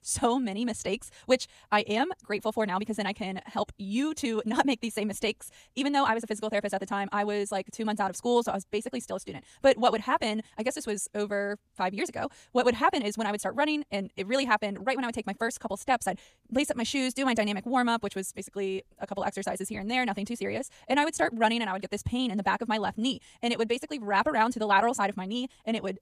so many mistakes, which I am grateful for now because then I can help you to not make these same mistakes. Even though I was a physical therapist at the time, I was like two months out of school. So I was basically still a student. But what would happen, I guess this was over. Five years ago, what would happen is when I would start running, and it really happened right when I would take my first couple steps. I'd lace up my shoes, do my dynamic warm up, which was basically a couple exercises here and there, nothing too serious. And I would start running, and I would get this pain in the back of my left knee, and it would basically wrap around to the lateral side of my knee, and it would